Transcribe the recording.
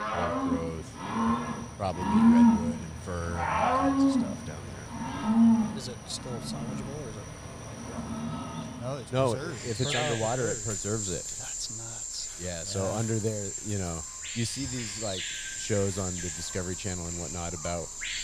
old growth. You know, probably redwood and fir and all kinds of stuff down there. Mm. Is it wow. still salvageable or is it like rotted beyond? No, it's no, preserved. It, if it's, it's, it's underwater, water. it preserves it. That's nuts. Yeah, yeah. So under there, you know, you see yeah. these like shows on the Discovery Channel and whatnot about,